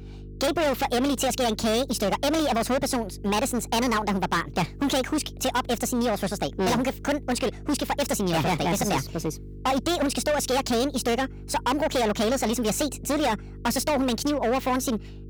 Gabriel får Emily til at skære en kage i stykker. Emily er vores hovedperson, Madisons andet navn, da hun var barn. Yeah. Hun kan ikke huske til op efter sin 9 mm. Eller hun kan kun undskyld huske fra efter sin 9-årsførstårsdag. Yeah, yeah, det er yeah, sådan ja, præcis, det er. Præcis. Og i det, hun skal stå og skære kagen i stykker, så omrokerer lokalet sig, ligesom vi har set tidligere. Og så står hun med en kniv over foran sin